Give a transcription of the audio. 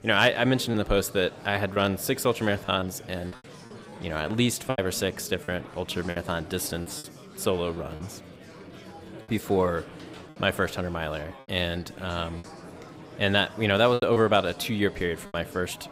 you know, I, I mentioned in the post that I had run six ultra marathons and, you know, at least five or six different ultra marathon distance solo runs before my first hundred miler. And, um, and that you know that was over about a two year period from my first